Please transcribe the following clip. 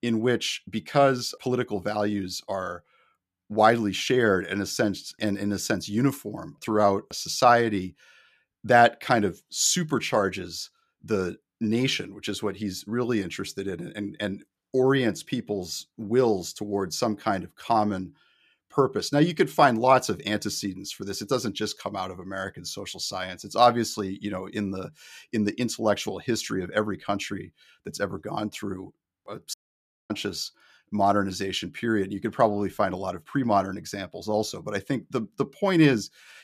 In which, because political values are widely shared and a sense and in a sense uniform throughout a society, that kind of supercharges the nation, which is what he's really interested in, and, and, and orients people's wills towards some kind of common purpose. Now, you could find lots of antecedents for this. It doesn't just come out of American social science. It's obviously, you know, in the in the intellectual history of every country that's ever gone through a self-conscious modernization period. You could probably find a lot of pre-modern examples also. But I think the, the point is